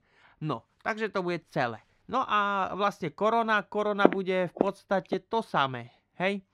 No, takže to bude celé. No a vlastne korona, korona bude v podstate to samé, hej?